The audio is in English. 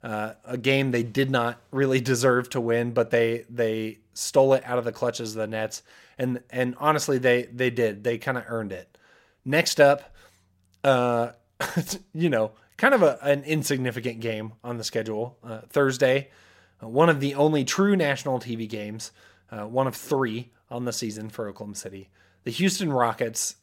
a game they did not really deserve to win, but they they stole it out of the clutches of the nets and and honestly they they did. They kind of earned it. Next up, uh, you know, kind of a, an insignificant game on the schedule. Uh, Thursday, uh, one of the only true national TV games, uh, one of three on the season for Oklahoma City. The Houston Rockets